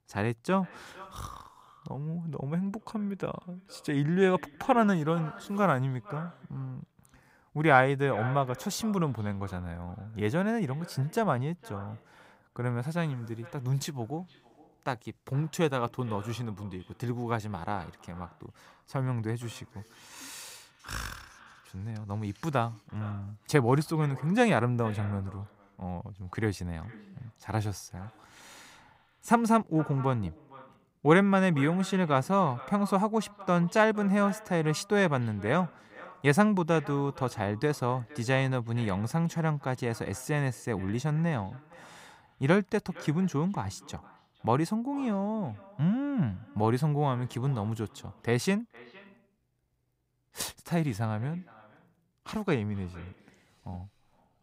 잘했죠? 하, 너무, 너무 행복합니다 진짜 인류애가 폭발하는 이런 순간 아닙니까 음, 우리 아이들 엄마가 첫 심부름 보낸 거잖아요 예전에는 이런 거 진짜 많이 했죠 그러면 사장님들이 딱 눈치 보고 딱이 봉투에다가 돈 넣어 주시는 분도 있고 들고 가지 마라 이렇게 막또 설명도 해주시고 하, 좋네요 너무 이쁘다 음, 제 머릿속에는 굉장히 아름다운 장면으로 어좀 그려지네요 잘하셨어요 3350번님 오랜만에 미용실 가서 평소 하고 싶던 짧은 헤어스타일을 시도해 봤는데요 예상보다도 더잘 돼서 디자이너분이 영상 촬영까지 해서 sns에 올리셨네요 이럴 때더 기분 좋은 거 아시죠 머리 성공이요 음 머리 성공하면 기분 너무 좋죠 대신 스타일이상하면 하루가 예민해지는 어